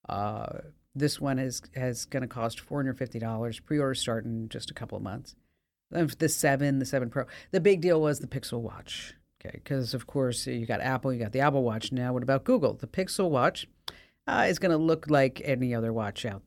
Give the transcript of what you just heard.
this one is has gonna cost four hundred and fifty dollars. Pre-order start in just a couple of months. And the seven, the seven pro. The big deal was the Pixel Watch. Okay, because of course you got Apple, you got the Apple Watch. Now what about Google? The Pixel Watch. Uh, it's going to look like any other watch out